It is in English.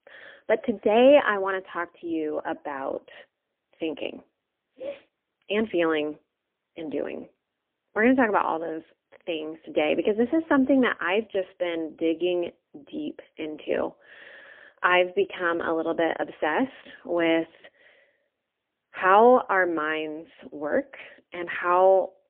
But today, I want to talk to you about thinking. And feeling and doing. We're going to talk about all those things today because this is something that I've just been digging deep into. I've become a little bit obsessed with how our minds work and how